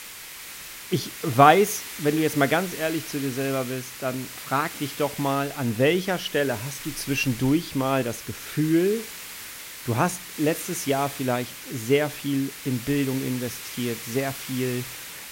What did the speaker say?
ich weiß, wenn du jetzt mal ganz ehrlich zu dir selber bist, dann frag dich doch mal, an welcher Stelle hast du zwischendurch mal das Gefühl, Du hast letztes Jahr vielleicht sehr viel in Bildung investiert, sehr viel